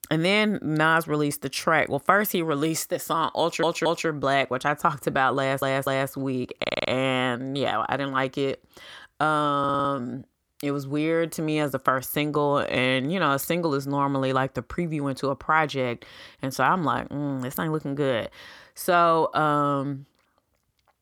and then Nas released the track. Well, first he released the song "Ultra Black," which I talked about last week, and yeah, I didn't like it. Um, it was weird to me as the first single, and you know, a single is normally like the preview into a project. And so I'm like, mm, this ain't looking good. So um,